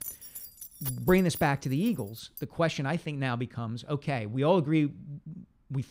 Bring this back to the Eagles, the question I think now becomes okay, we all agree, we